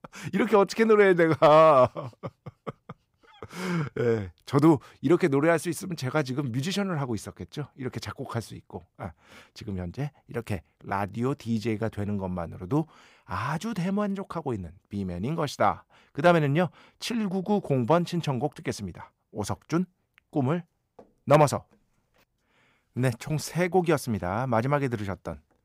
이렇게 어떻게 노래해 내가? 예, 저도 이렇게 노래할 수 있으면 제가 지금 뮤지션을 하고 있었겠죠 이렇게 작곡할 수 있고 아, 지금 현재 이렇게 라디오 DJ가 되는 것만으로도 아주 대만족하고 있는 비맨인 것이다 그 다음에는요 7990번 신청곡 듣겠습니다 오석준 꿈을 넘어서 네총세곡이었습니다 마지막에 들으셨던